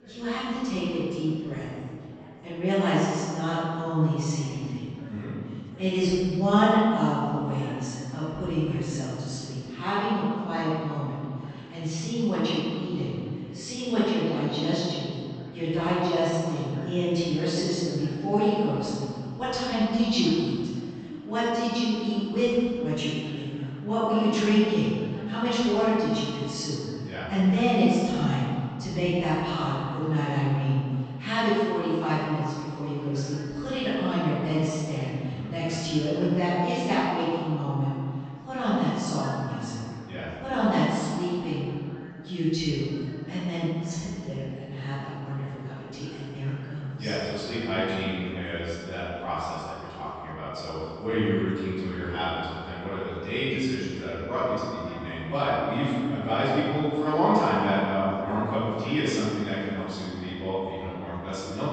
you have to take a deep breath and realize it's not only CBD. Mm-hmm. It is one of the ways of putting yourself to sleep, having a quiet moment and seeing what you're eating, seeing what your digestion, you're digesting into your system before you go to sleep. What time did you eat? What did you eat with what you're eating? What were you drinking? How much water did you consume? Yeah. And then it's time to make that pot of good night Irene. Have it forty five minutes before you go to sleep. Put it on your bedstand mm-hmm. next to you. And when that is that waking moment, put on that soft music. Yeah. Put on that sleeping YouTube. And then sit there and have that wonderful cup of tea. And there it goes. Yeah. So, sleep hygiene is that process that you're talking about. So, what are your routines? What are your habits? But then, what are the day decisions that have brought you to the evening? But we've advised people for a long time that uh, a warm cup of tea is something that can help soothe people, even a warm glass of